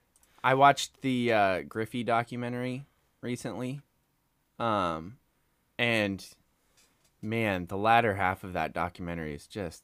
I watched the uh, Griffey documentary recently, um, and man, the latter half of that documentary is just